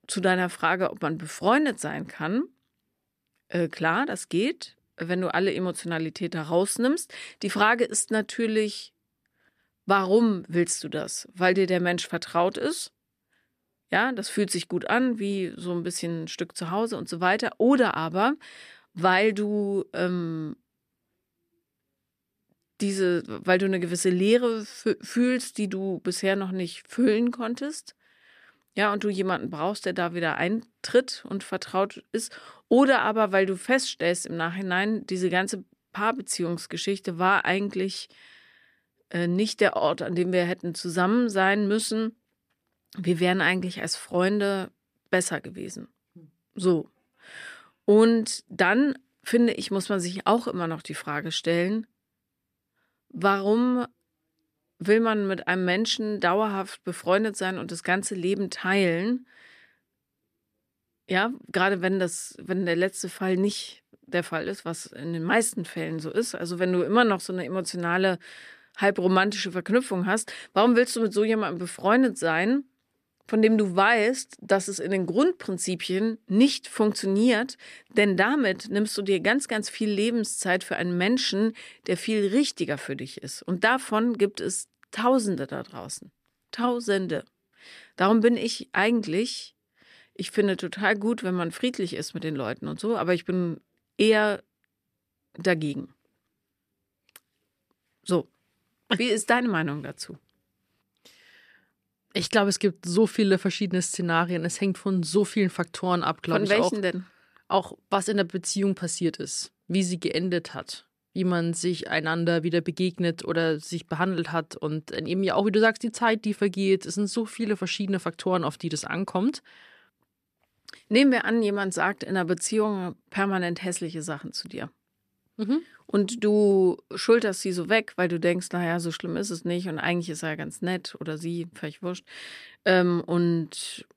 zu deiner Frage, ob man befreundet sein kann, äh, klar, das geht, wenn du alle Emotionalität herausnimmst. Die Frage ist natürlich, warum willst du das? Weil dir der Mensch vertraut ist. Ja, das fühlt sich gut an, wie so ein bisschen ein Stück zu Hause und so weiter. Oder aber, weil du. Ähm, diese weil du eine gewisse Leere fühlst, die du bisher noch nicht füllen konntest. Ja, und du jemanden brauchst, der da wieder eintritt und vertraut ist oder aber weil du feststellst im Nachhinein, diese ganze Paarbeziehungsgeschichte war eigentlich äh, nicht der Ort, an dem wir hätten zusammen sein müssen. Wir wären eigentlich als Freunde besser gewesen. So. Und dann finde ich, muss man sich auch immer noch die Frage stellen, Warum will man mit einem Menschen dauerhaft befreundet sein und das ganze Leben teilen? Ja, gerade wenn das, wenn der letzte Fall nicht der Fall ist, was in den meisten Fällen so ist. Also wenn du immer noch so eine emotionale, halbromantische Verknüpfung hast, warum willst du mit so jemandem befreundet sein? von dem du weißt, dass es in den Grundprinzipien nicht funktioniert, denn damit nimmst du dir ganz, ganz viel Lebenszeit für einen Menschen, der viel richtiger für dich ist. Und davon gibt es Tausende da draußen, Tausende. Darum bin ich eigentlich, ich finde total gut, wenn man friedlich ist mit den Leuten und so, aber ich bin eher dagegen. So, wie ist deine Meinung dazu? Ich glaube, es gibt so viele verschiedene Szenarien. Es hängt von so vielen Faktoren ab. Glaube von ich. welchen auch, denn? Auch was in der Beziehung passiert ist, wie sie geendet hat, wie man sich einander wieder begegnet oder sich behandelt hat. Und eben ja auch, wie du sagst, die Zeit, die vergeht. Es sind so viele verschiedene Faktoren, auf die das ankommt. Nehmen wir an, jemand sagt in der Beziehung permanent hässliche Sachen zu dir. Mhm. Und du schulterst sie so weg, weil du denkst, naja, so schlimm ist es nicht und eigentlich ist er ja ganz nett oder sie, vielleicht wurscht. Ähm, und